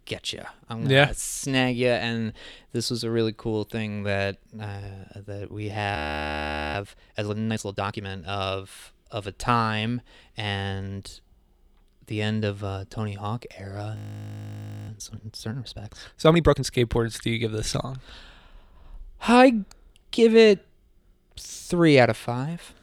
Get you, I'm gonna yeah. snag you. And this was a really cool thing that uh, that we have as a nice little document of of a time and the end of uh, Tony Hawk era in, some, in certain respects. So, how many broken skateboards do you give this song? I give it three out of five.